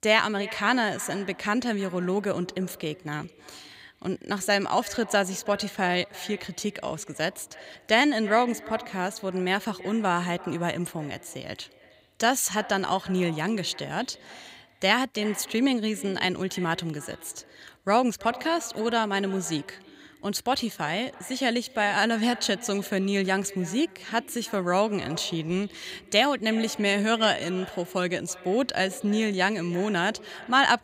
Der Amerikaner ist ein bekannter Virologe und Impfgegner. Und nach seinem Auftritt sah sich Spotify viel Kritik ausgesetzt. Denn in Rogans Podcast wurden mehrfach Unwahrheiten über Impfungen erzählt. Das hat dann auch Neil Young gestört. Der hat den Streaming-Riesen ein Ultimatum gesetzt. Rogans Podcast oder meine Musik. Und Spotify, sicherlich bei aller Wertschätzung für Neil Youngs Musik, hat sich für Rogan entschieden. Der holt nämlich mehr HörerInnen pro Folge ins Boot als Neil Young im Monat, mal